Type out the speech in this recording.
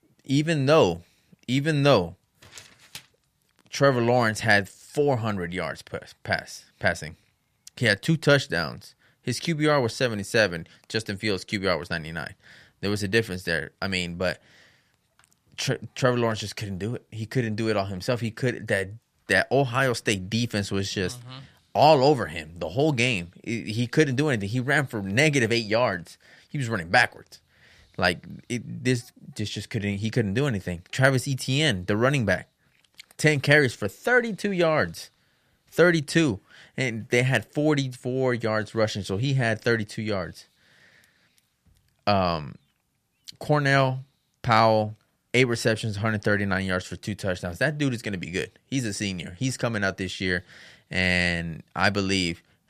even though, even though. Trevor Lawrence had 400 yards pass, pass passing. He had two touchdowns. His QBR was 77. Justin Fields' QBR was 99. There was a difference there. I mean, but Tre- Trevor Lawrence just couldn't do it. He couldn't do it all himself. He could that that Ohio State defense was just uh-huh. all over him the whole game. It, he couldn't do anything. He ran for negative eight yards. He was running backwards. Like it, this, this just couldn't. He couldn't do anything. Travis Etienne, the running back. Ten carries for thirty-two yards, thirty-two, and they had forty-four yards rushing. So he had thirty-two yards. Um, Cornell Powell, eight receptions, one hundred thirty-nine yards for two touchdowns. That dude is going to be good. He's a senior. He's coming out this year, and I believe